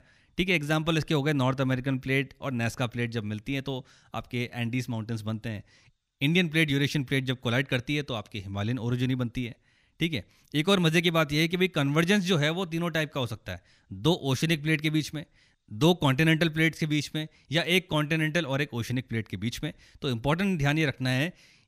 ठीक है एग्जाम्पल इसके हो गए नॉर्थ अमेरिकन प्लेट और नेस्का प्लेट जब मिलती है तो आपके एंडीज माउंटेंस बनते हैं इंडियन प्लेट यूरेशियन प्लेट जब कोलाइड करती है तो आपके हिमालयन औरिजनी बनती है ठीक है एक और मजे की बात यह है कि भाई कन्वर्जेंस जो है वो तीनों टाइप का हो सकता है दो ओशनिक प्लेट के बीच में दो कॉन्टिनेंटल प्लेट्स के बीच में या एक कॉन्टिनेंटल और एक ओशनिक प्लेट के बीच में तो इंपॉर्टेंट ध्यान ये रखना है